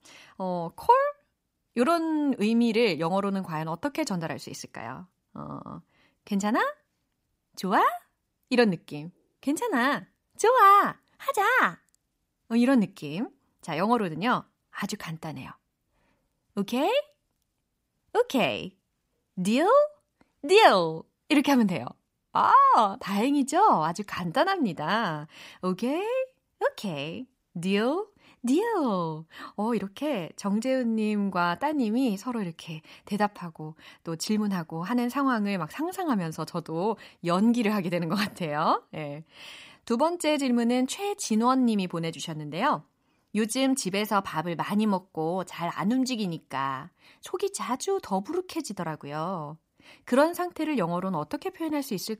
어, 콜? 이런 의미를 영어로는 과연 어떻게 전달할 수 있을까요? 어, 괜찮아? 좋아? 이런 느낌. 괜찮아. 좋아. 하자. 이런 느낌. 자 영어로는요 아주 간단해요. 오케이. 오케이. Deal. 이렇게 하면 돼요. 아, 다행이죠. 아주 간단합니다. 오케이. 오케이. Deal. 네요. 어 이렇게 정재훈님과 따님이 서로 이렇게 대답하고 또 질문하고 하는 상황을 막 상상하면서 저도 연기를 하게 되는 것 같아요. 예. 네. 두 번째 질문은 최진원님이 보내주셨는데요. 요즘 집에서 밥을 많이 먹고 잘안 움직이니까 속이 자주 더부룩해지더라고요. 그런 상태를 영어로는 어떻게 표현할 수